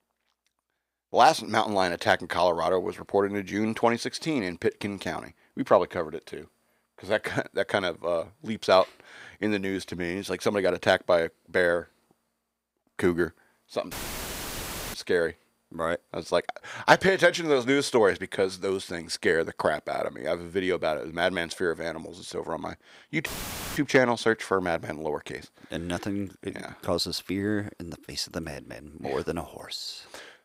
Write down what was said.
the last mountain lion attack in Colorado was reported in June 2016 in Pitkin County. We probably covered it too, because that that kind of, that kind of uh, leaps out in the news to me. It's like somebody got attacked by a bear, cougar, something scary, right? I was like, I pay attention to those news stories because those things scare the crap out of me. I have a video about it, the Madman's Fear of Animals. It's over on my YouTube channel. Search for Madman, lowercase. And nothing yeah. causes fear in the face of the Madman more yeah. than a horse.